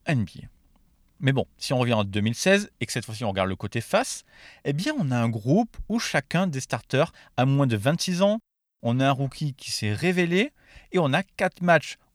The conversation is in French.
NBA. Mais bon, si on revient en 2016 et que cette fois-ci on regarde le côté face, eh bien, on a un groupe où chacun des starters a moins de 26 ans. On a un rookie qui s'est révélé et on a quatre matchs